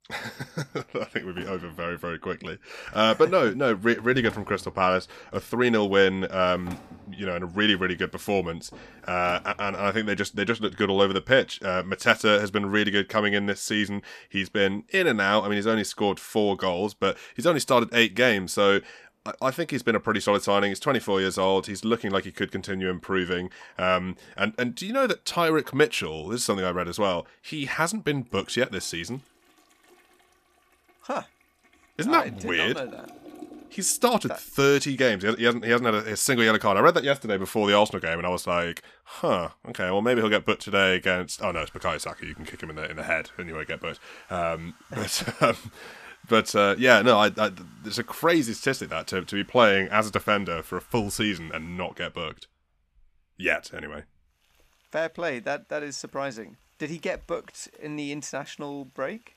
i think we'd be over very very quickly uh but no no re- really good from crystal palace a three 0 win um you know and a really really good performance uh and, and i think they just they just looked good all over the pitch uh mateta has been really good coming in this season he's been in and out i mean he's only scored four goals but he's only started eight games so i, I think he's been a pretty solid signing he's 24 years old he's looking like he could continue improving um and and do you know that tyrick mitchell this is something i read as well he hasn't been booked yet this season Huh. Isn't that I did weird? He's started 30 games. He hasn't, he hasn't had a, a single yellow card. I read that yesterday before the Arsenal game and I was like, huh, okay, well, maybe he'll get booked today against. Oh, no, it's Bukayo You can kick him in the, in the head anyway, get booked. Um, but um, but uh, yeah, no, it's I, a crazy statistic that to, to be playing as a defender for a full season and not get booked. Yet, anyway. Fair play. That That is surprising. Did he get booked in the international break?